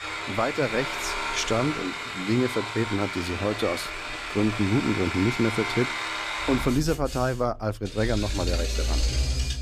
weiter rechts stand und Dinge vertreten hat, die sie heute aus Gründen, guten Gründen nicht mehr vertritt. Und von dieser Partei war Alfred Dregger nochmal der rechte Rand.